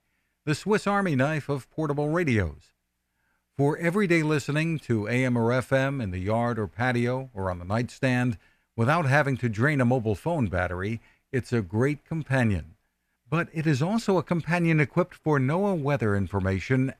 the Swiss Army knife of portable radios. For everyday listening to AM or FM in the yard or patio or on the nightstand without having to drain a mobile phone battery, it's a great companion. But it is also a companion equipped for NOAA weather information